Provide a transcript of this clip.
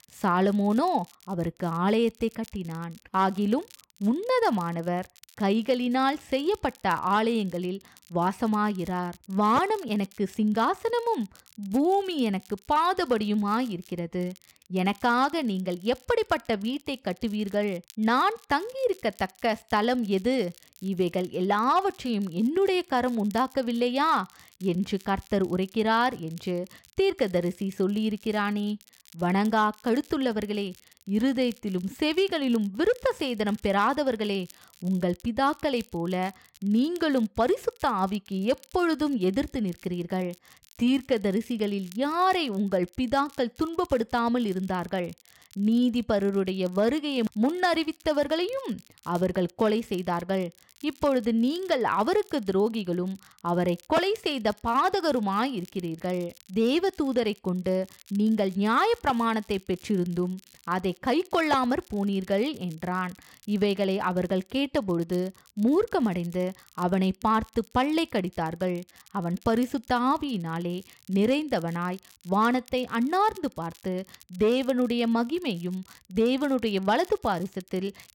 சாலமோனோ அவருக்கு ஆலயத்தை கட்டினான் ஆகிலும் உன்னதமானவர் கைகளினால் ஆலயங்களில் வாசமாயிறார் வானம் எனக்கு சிங்காசனமும் பாதபடியுமாயிருக்கிறது எனக்காக நீங்கள் எப்படிப்பட்ட வீட்டை கட்டுவீர்கள் நான் தங்கி ஸ்தலம் எது இவைகள் எல்லாவற்றையும் என்னுடைய கரம் உண்டாக்கவில்லையா என்று கர்த்தர் உரைக்கிறார் என்று தீர்க்கதரிசி சொல்லியிருக்கிறானே வணங்கா கழுத்துள்ளவர்களே இருதயத்திலும் செவிகளிலும் விருத்த சேதனம் பெறாதவர்களே உங்கள் பிதாக்களைப் போல நீங்களும் பரிசுத்த ஆவிக்கு எப்பொழுதும் எதிர்த்து நிற்கிறீர்கள் தீர்க்கதரிசிகளில் யாரை உங்கள் பிதாக்கள் துன்பப்படுத்தாமல் இருந்தார்கள் நீதிபருடைய வருகையை முன்னறிவித்தவர்களையும் அவர்கள் கொலை செய்தார்கள் இப்பொழுது நீங்கள் அவருக்கு துரோகிகளும் அவரை கொலை செய்த பாதகருமாயிருக்கிறீர்கள் தேவ தூதரை கொண்டு நீங்கள் நியாய பிரமாணத்தை பெற்றிருந்தும் அதை கை கொள்ளாமற் போனீர்கள் என்றான் இவைகளை அவர்கள் கேட்டபொழுது மூர்க்கமடைந்து அவனை பார்த்து பல்லைக் கடித்தார்கள் அவன் பரிசு ஆவியினாலே நிறைந்தவனாய் வானத்தை அண்ணார்ந்து பார்த்து தேவனுடைய மகிமையும் தேவனுடைய வலது பாரிசத்தில்